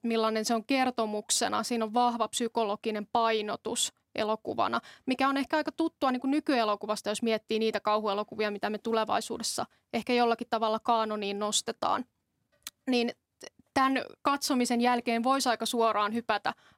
millainen se on kertomuksena. Siinä on vahva psykologinen painotus elokuvana, mikä on ehkä aika tuttua niin nykyelokuvasta, jos miettii niitä kauhuelokuvia, mitä me tulevaisuudessa ehkä jollakin tavalla kaanoniin nostetaan. Tämän katsomisen jälkeen voisi aika suoraan hypätä